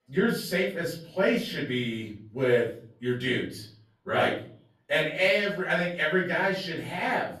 your safest place should be with your dudes right like and every i think every guy should have